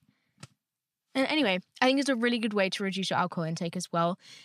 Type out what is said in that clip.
and anyway i think it's a really good way to reduce your alcohol intake as well